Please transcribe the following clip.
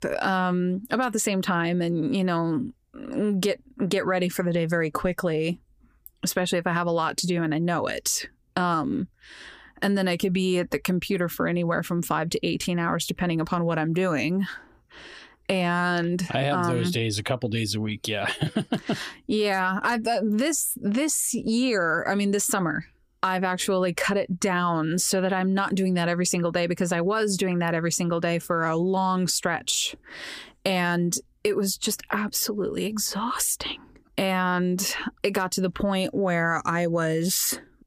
um, about the same time, and you know, get get ready for the day very quickly. Especially if I have a lot to do, and I know it. Um, and then I could be at the computer for anywhere from five to eighteen hours, depending upon what I'm doing. And I have um, those days a couple days a week. Yeah, yeah. I uh, this this year. I mean, this summer. I've actually cut it down so that I'm not doing that every single day because I was doing that every single day for a long stretch. and it was just absolutely exhausting. And it got to the point where I was